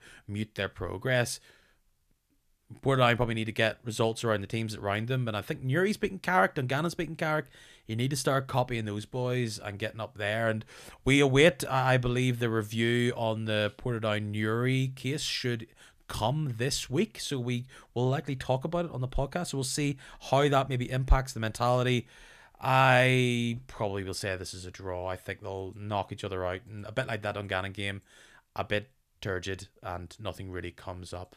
mute their progress. Portadown probably need to get results around the teams that round them. But I think Nuri's picking Carrick, Dungannon's picking Carrick. You need to start copying those boys and getting up there. And we await, I believe, the review on the Portadown-Nuri case should come this week. So we will likely talk about it on the podcast. So we'll see how that maybe impacts the mentality I probably will say this is a draw. I think they'll knock each other out. And a bit like that on Gannon game, a bit turgid and nothing really comes up.